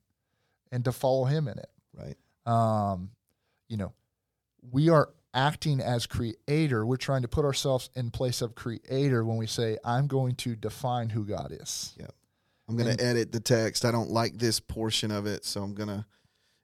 and to follow him in it. Right. Um, you know, we are acting as creator, we're trying to put ourselves in place of creator when we say, I'm going to define who God is. Yeah. I'm gonna edit the text. I don't like this portion of it, so I'm gonna